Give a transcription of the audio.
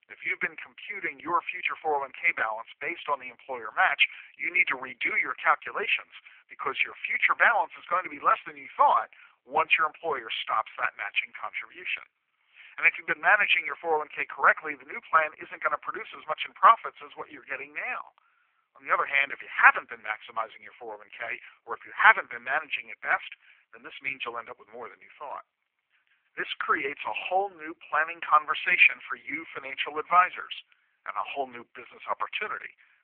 If you've been computing your future 401k balance based on the employer match, you need to redo your calculations because your future balance is going to be less than you thought once your employer stops that matching contribution. And if you've been managing your 401k correctly, the new plan isn't going to produce as much in profits as what you're getting now. On the other hand, if you haven't been maximizing your 401k or if you haven't been managing it best, then this means you'll end up with more than you thought. This creates a whole new planning conversation for you financial advisors and a whole new business opportunity